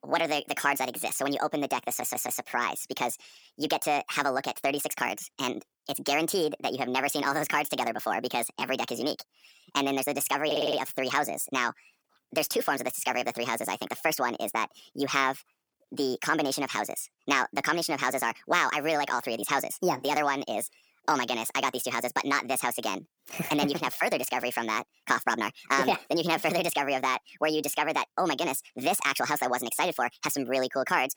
what are the the cards that exist. So when you open the deck, the surprise because you get to have a look at thirty six cards and. It's guaranteed that you have never seen all those cards together before because every deck is unique. And then there's the discovery of three houses. Now, there's two forms of this discovery of the three houses, I think. The first one is that you have the combination of houses. Now, the combination of houses are, wow, I really like all three of these houses. Yeah. The other one is, oh my goodness, I got these two houses, but not this house again. and then you can have further discovery from that. Cough, Brobnar. Um, yeah. Then you can have further discovery of that, where you discover that, oh my goodness, this actual house that I wasn't excited for has some really cool cards